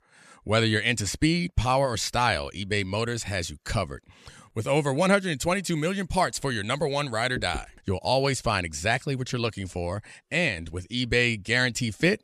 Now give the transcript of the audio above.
Whether you're into speed, power, or style, eBay Motors has you covered. With over 122 million parts for your number one ride or die, you'll always find exactly what you're looking for. And with eBay Guarantee Fit,